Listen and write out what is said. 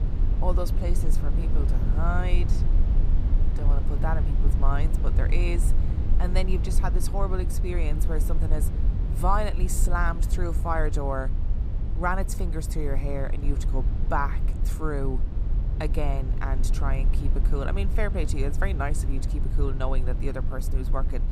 all those places for people to hide don't want to put that in people's minds but there is and then you've just had this horrible experience where something has violently slammed through a fire door ran its fingers through your hair and you have to go back through again and try and keep it cool i mean fair play to you it's very nice of you to keep it cool knowing that the other person who's working